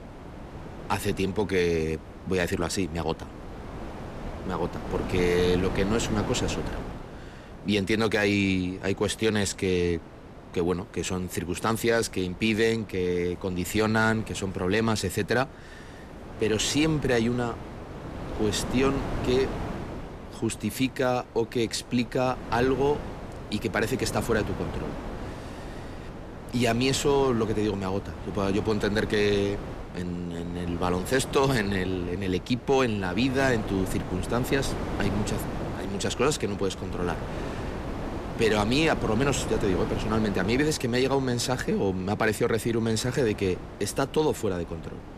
Hace tiempo que voy a decirlo así, me agota. Me agota, porque lo que no es una cosa es otra. Y entiendo que hay, hay cuestiones que, que bueno, que son circunstancias, que impiden, que condicionan, que son problemas, etc. Pero siempre hay una cuestión que justifica o que explica algo y que parece que está fuera de tu control. Y a mí eso lo que te digo me agota. Yo puedo, yo puedo entender que. En, en el baloncesto, en el, en el equipo, en la vida, en tus circunstancias, hay muchas, hay muchas cosas que no puedes controlar. Pero a mí, por lo menos, ya te digo, eh, personalmente, a mí hay veces que me ha llegado un mensaje o me ha parecido recibir un mensaje de que está todo fuera de control.